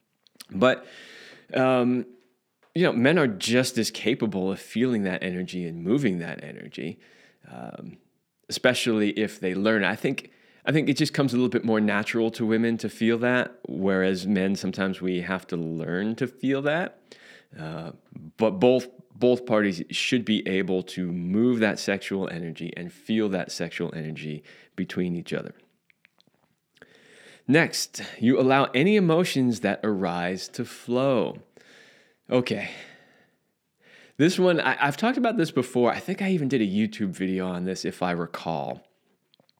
but um, you know, men are just as capable of feeling that energy and moving that energy, um, especially if they learn. I think, I think it just comes a little bit more natural to women to feel that, whereas men sometimes we have to learn to feel that. Uh, but both both parties should be able to move that sexual energy and feel that sexual energy between each other. Next, you allow any emotions that arise to flow. Okay, this one, I, I've talked about this before. I think I even did a YouTube video on this, if I recall.